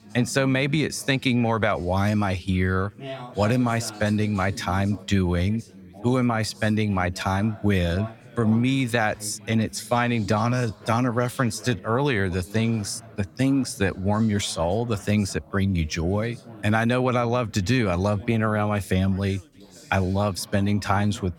And so maybe it's thinking more about why am I here? What am I spending my time doing? Who am I spending my time with? For me that's and it's finding Donna Donna referenced it earlier the things the things that warm your soul, the things that bring you joy. And I know what I love to do. I love being around my family. I love spending times with